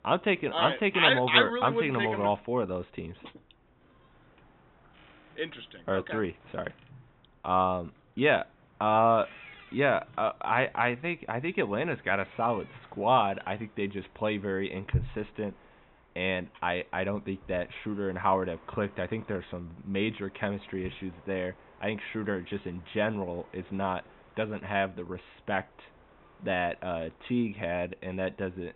I'm taking right. I'm taking them I, over. I really I'm taking them over them. all four of those teams. Interesting. Or okay. three, sorry. Um, yeah, uh, yeah, uh, I, I think, I think Atlanta's got a solid squad. I think they just play very inconsistent. And I, I don't think that Schroeder and Howard have clicked. I think there's some major chemistry issues there. I think Schroeder just in general is not, doesn't have the respect that, uh, Teague had. And that doesn't,